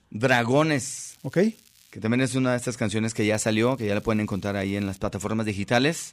Dragones. Ok. Que también es una de estas canciones que ya salió, que ya la pueden encontrar ahí en las plataformas digitales.